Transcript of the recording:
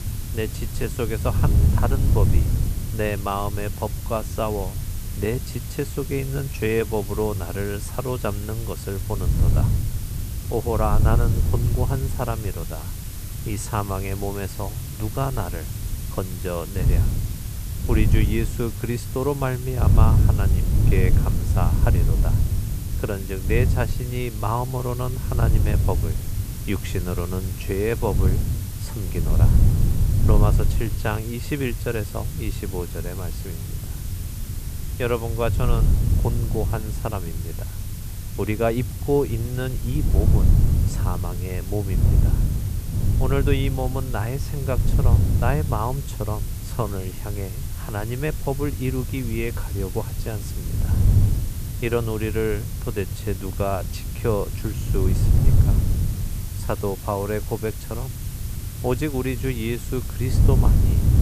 내 지체 속에서 한 다른 법이 내 마음의 법과 싸워 내 지체 속에 있는 죄의 법으로 나를 사로잡는 것을 보는도다. 오호라 나는 곤고한 사람이로다. 이 사망의 몸에서 누가 나를 건져내랴. 우리 주 예수 그리스도로 말미암아 하나님께 감사하리로다. 그런즉 내 자신이 마음으로는 하나님의 법을 육신으로는 죄의 법을 섬기노라. 로마서 7장 21절에서 25절의 말씀입니다. 여러분과 저는 곤고한 사람입니다. 우리가 입고 있는 이 몸은 사망의 몸입니다. 오늘도 이 몸은 나의 생각처럼, 나의 마음처럼 선을 향해 하나님의 법을 이루기 위해 가려고 하지 않습니다. 이런 우리를 도대체 누가 지켜줄 수 있습니까? 사도 바울의 고백처럼 오직 우리 주 예수 그리스도만이